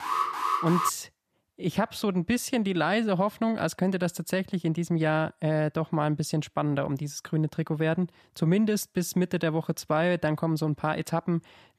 Und ich habe so ein bisschen die leise Hoffnung, als könnte das tatsächlich in diesem Jahr äh, doch mal ein bisschen spannender um dieses grüne Trikot werden. Zumindest bis Mitte der Woche zwei, dann kommen so ein paar Etappen,